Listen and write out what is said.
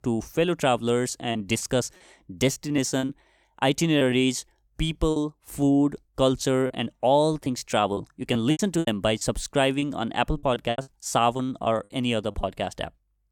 to fellow travelers and discuss destination itineraries, people, food, culture, and all things travel. You can listen to them by subscribing on Apple Podcasts, Savan, or any other podcast app.